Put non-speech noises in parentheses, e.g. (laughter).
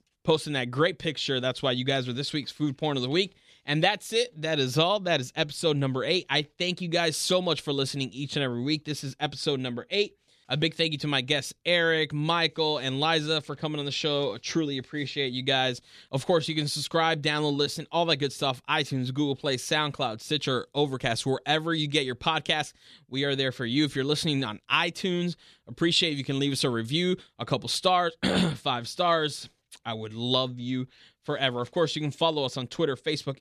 posting that great picture. That's why you guys are this week's food porn of the week. And that's it. That is all. That is episode number eight. I thank you guys so much for listening each and every week. This is episode number eight. A big thank you to my guests, Eric, Michael, and Liza for coming on the show. I truly appreciate you guys. Of course, you can subscribe, download, listen, all that good stuff. iTunes, Google Play, SoundCloud, Stitcher, Overcast, wherever you get your podcast, we are there for you. If you're listening on iTunes, appreciate it. you can leave us a review, a couple stars, (clears throat) five stars. I would love you forever. Of course, you can follow us on Twitter, Facebook,